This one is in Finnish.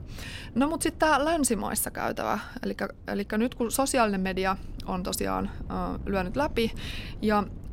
No mutta sitten tämä länsimaissa käytävä, eli nyt kun sosiaalinen media on tosiaan ä, lyönyt läpi ja